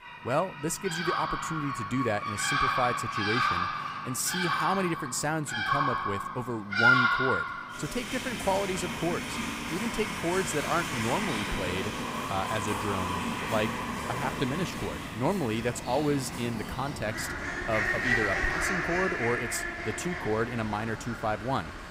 Well, this gives you the opportunity to do that in a simplified situation and see how many different sounds you can come up with over one chord. So, take different qualities of chords. Even take chords that aren't normally played uh, as a drone, like a half diminished chord. Normally, that's always in the context of, of either a passing chord or it's the two chord in a minor two, five, one.